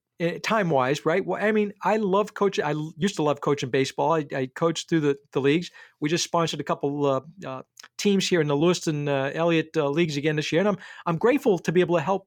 Time wise, right? Well, I mean, I love coaching. I used to love coaching baseball. I, I coached through the, the leagues. We just sponsored a couple uh, uh, teams here in the Lewiston uh, Elliott uh, leagues again this year. And I'm, I'm grateful to be able to help